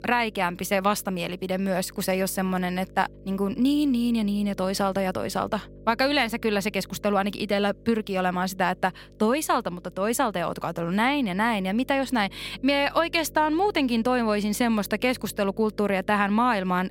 räikeämpi se vastamielipide myös, kun se ei ole semmoinen, että niinku niin, niin ja niin ja toisaalta ja toisaalta. Vaikka yleensä kyllä se keskustelu ainakin itsellä pyrkii olemaan sitä, että toisaalta, mutta toisaalta ei ole ollut näin ja näin ja mitä jos näin. Mie oikeastaan muutenkin toivoisin semmoista keskustelukulttuuria tähän maailmaan